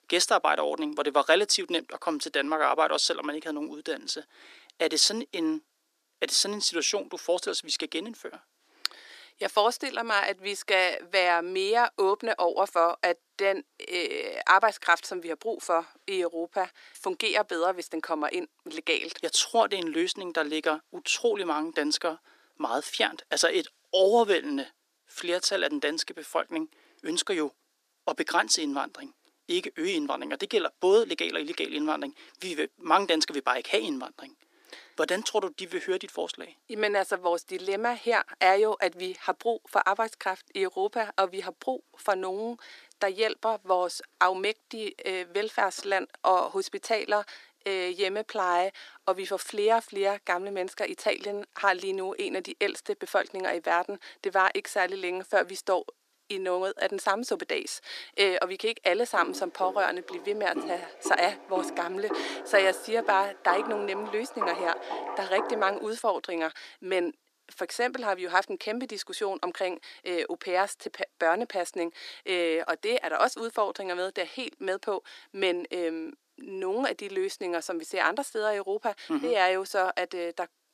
gæstearbejdeordning, hvor det var relativt nemt at komme til Danmark og arbejde, også selvom man ikke havde nogen uddannelse. Er det sådan en, er det sådan en situation, du forestiller sig, vi skal genindføre? Jeg forestiller mig, at vi skal være mere åbne over for, at den øh, arbejdskraft, som vi har brug for i Europa, fungerer bedre, hvis den kommer ind legalt. Jeg tror, det er en løsning, der ligger utrolig mange danskere meget fjernt. Altså et overvældende... Flertal af den danske befolkning ønsker jo at begrænse indvandring, ikke øge indvandring, og det gælder både legal og illegal indvandring. Vi vil, mange danskere vil bare ikke have indvandring. Hvordan tror du, de vil høre dit forslag? Men altså, vores dilemma her er jo, at vi har brug for arbejdskraft i Europa, og vi har brug for nogen, der hjælper vores afmægtige velfærdsland og hospitaler, hjemmepleje, og vi får flere og flere gamle mennesker. Italien har lige nu en af de ældste befolkninger i verden. Det var ikke særlig længe, før vi står i noget af den samme suppedags. Og vi kan ikke alle sammen som pårørende blive ved med at tage sig af vores gamle. Så jeg siger bare, at der er ikke nogen nemme løsninger her. Der er rigtig mange udfordringer. Men for eksempel har vi jo haft en kæmpe diskussion omkring au øh, pairs til p- børnepasning. Øh, og det er der også udfordringer med. Det er helt med på. Men... Øh, nogle af de løsninger, som vi ser andre steder i Europa, mm-hmm. det er jo så, at øh, der